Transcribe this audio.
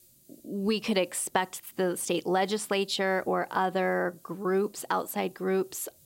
we could expect the state legislature or other groups, outside groups,